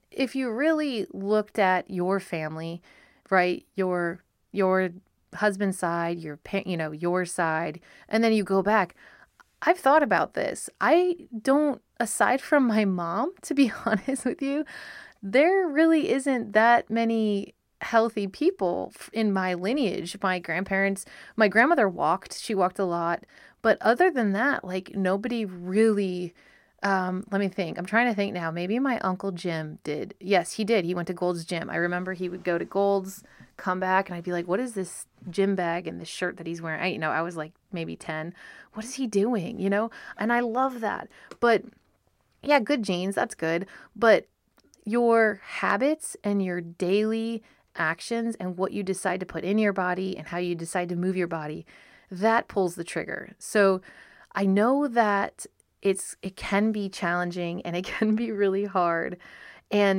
if you really looked at your family, right? Your your husband's side, your you know, your side, and then you go back I've thought about this. I don't, aside from my mom, to be honest with you, there really isn't that many healthy people in my lineage. My grandparents, my grandmother walked, she walked a lot. But other than that, like nobody really. Um, let me think. I'm trying to think now. Maybe my uncle Jim did. Yes, he did. He went to Gold's Gym. I remember he would go to Gold's, come back, and I'd be like, "What is this gym bag and this shirt that he's wearing?" I, you know, I was like, maybe ten. What is he doing? You know. And I love that. But yeah, good genes. That's good. But your habits and your daily actions and what you decide to put in your body and how you decide to move your body, that pulls the trigger. So I know that. It's it can be challenging and it can be really hard.